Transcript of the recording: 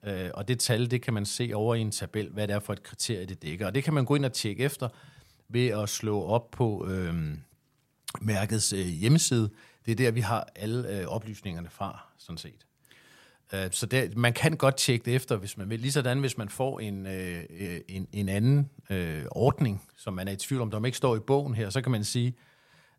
øh, og det tal, det kan man se over i en tabel, hvad det er for et kriterie, det dækker. Og det kan man gå ind og tjekke efter ved at slå op på... Øh, mærkets øh, hjemmeside det er der vi har alle øh, oplysningerne fra sådan set Æ, så der, man kan godt tjekke det efter hvis man lige sådan hvis man får en øh, en, en anden øh, ordning som man er i tvivl om der ikke står i bogen her så kan man sige